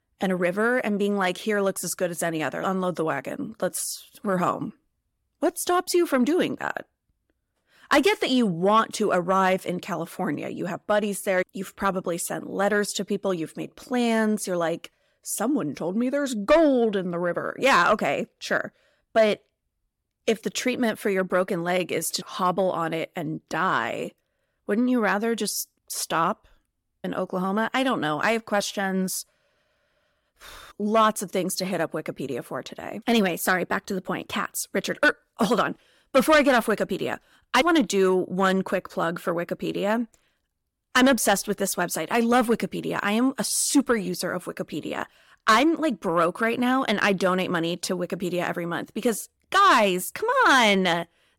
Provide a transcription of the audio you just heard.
and a river and being like, here looks as good as any other? Unload the wagon. Let's, we're home. What stops you from doing that? I get that you want to arrive in California. You have buddies there. You've probably sent letters to people. You've made plans. You're like, someone told me there's gold in the river. Yeah. Okay. Sure. But if the treatment for your broken leg is to hobble on it and die, wouldn't you rather just, stop in Oklahoma. I don't know. I have questions. Lots of things to hit up Wikipedia for today. Anyway, sorry, back to the point, cats. Richard Er oh, Hold on. Before I get off Wikipedia, I want to do one quick plug for Wikipedia. I'm obsessed with this website. I love Wikipedia. I am a super user of Wikipedia. I'm like broke right now and I donate money to Wikipedia every month because guys, come on.